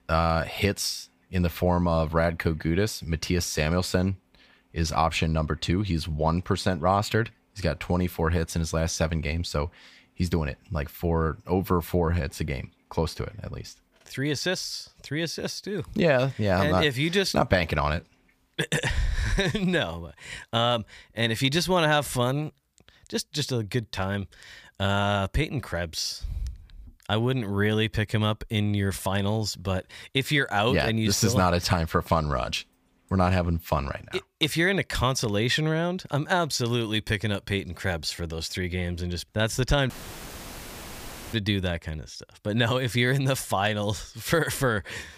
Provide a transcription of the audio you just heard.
hits in the form of Radko Gudis, Matias Samuelson is option number two. He's one percent rostered. He's got twenty four hits in his last seven games, so he's doing it like four over four hits a game, close to it at least. Three assists, three assists too. Yeah, yeah. I'm and not, if you just not banking on it, no. um And if you just want to have fun, just just a good time. Uh Peyton Krebs, I wouldn't really pick him up in your finals. But if you're out yeah, and you, this still is not are, a time for fun, Raj are not having fun right now. If you're in a consolation round, I'm absolutely picking up Peyton Krebs for those three games, and just that's the time to do that kind of stuff. But no, if you're in the final for for